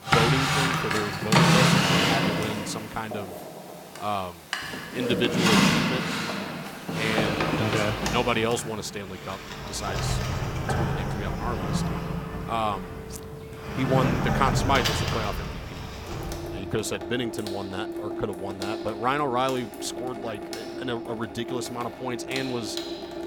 voting thing for their voting list like cause they had to win some kind of um individual achievement and okay. nobody else won a stanley cup besides you know two of the names we have on our list um he won the con smythe as the playoff mvp you could have said bennington won that or could have won that but ryan o'reilly scored like a, a ridiculous amount of points and was